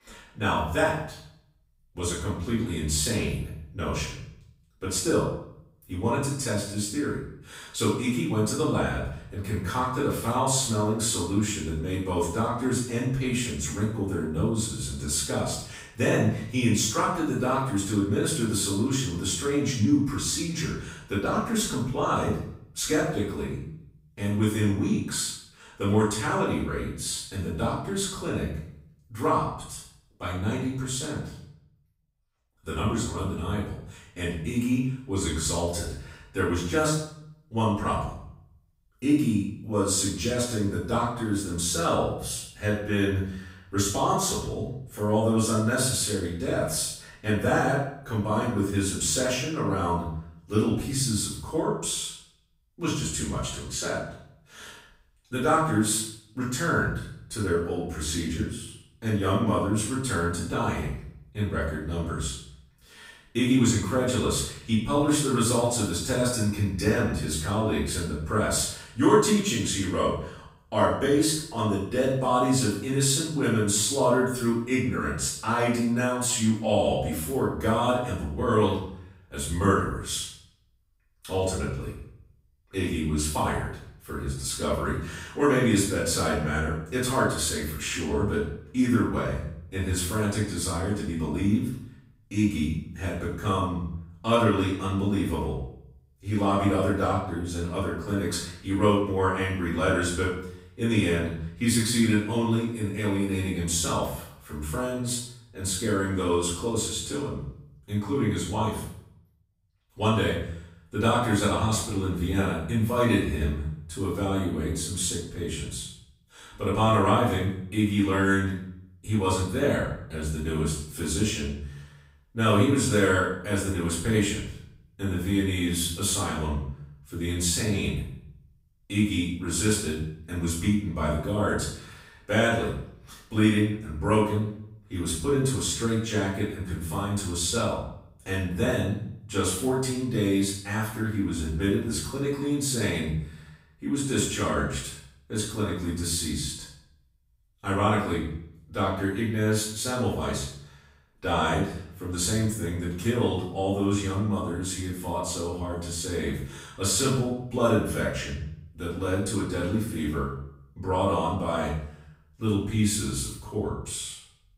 Now, that was a completely insane notion. But still, he wanted to test his theory. So, Iggy went to the lab and concocted a foul smelling solution that made both doctors and patients wrinkle their noses in disgust. Then he instructed the doctors to administer the solution with a strange new procedure. The doctors complied skeptically, and within weeks, the mortality rates in the doctor's clinic dropped by 90 percent. The numbers were undeniable, and Iggy was exalted. There was just one problem. Iggy was suggesting the doctors themselves had been responsible for all those unnecessary deaths, and that, combined with his obsession around little pieces of corpse, was just too much to accept. The doctors returned to their old procedures, and young mothers returned to dying in record numbers. Iggy was incredulous. He published the results of his test and condemned his colleagues in the press. Your teachings, he wrote, are based on the dead bodies of innocent women slaughtered through ignorance. I denounce you all before God and the world as murderers. Ultimately, Iggy was fired for his discovery, or maybe his bedside manner. It's hard to say for sure, but either way, in his frantic desire to be believed, Iggy had become utterly unbelievable. He lobbied other doctors and other clinics. He wrote more angry letters, but in the end, he succeeded only in alienating himself from friends and scaring those closest to him, including his wife. One day, the doctors at a hospital in Vienna invited him to evaluate some sick patients. But upon arriving, Iggy learned he wasn't there as the newest physician. No, he was there as the newest patient in the Viennese asylum for the insane. Iggy resisted and was beaten by the guards, badly, bleeding and broken. He was put into a straitjacket and confined to a cell. And then, just fourteen days after he was admitted as clinically insane, he was discharged as clinically deceased. Ironically, Doctor Ignaz Sammelweiss. Died from the same thing that killed all those young mothers he had fought so hard to save a simple blood infection that led to a deadly fever brought on by little pieces of corpse,